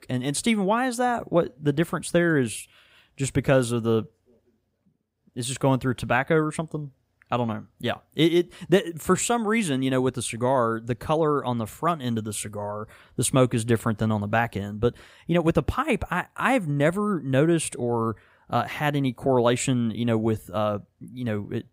And, and Stephen, why is that? What the difference there is just because of the, is this going through tobacco or something? I don't know. Yeah. It, it, that, for some reason, you know, with the cigar, the color on the front end of the cigar, the smoke is different than on the back end. But, you know, with a pipe, I, I've never noticed or, uh, had any correlation, you know, with uh, you know,